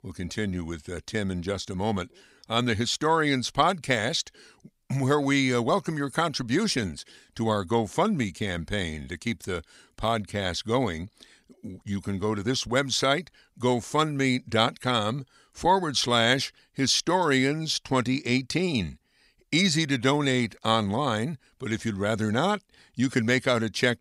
We'll continue with uh, Tim in just a moment. On the Historians Podcast, where we uh, welcome your contributions to our gofundme campaign to keep the podcast going you can go to this website gofundme.com forward slash historians 2018 easy to donate online but if you'd rather not you can make out a check